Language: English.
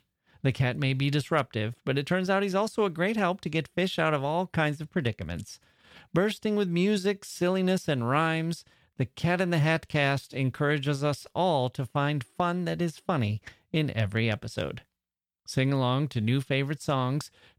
The cat may be disruptive, but it turns out he's also a great help to get fish out of all kinds of predicaments. Bursting with music, silliness, and rhymes, the Cat in the Hat cast encourages us all to find fun that is funny in every episode. Sing along to new favorite songs,